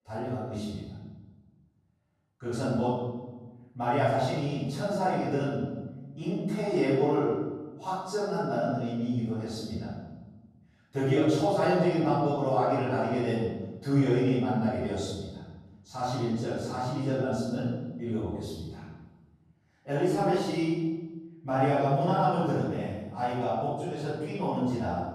달려간 것입니다. 그것은 곧 마리아 자신이 천사에게 들은 잉태 예고를 확정한다는 의미이기도 했습니다. 드디어 초자연적인 방법으로 아기를 가지게 된두 여인이 만나게 되었습니다. 41절, 42절 말씀을 읽어 보겠습니다. 엘리사벳이 마리아가 무난함을 들으에 아이가 복중에서 뛰노는지라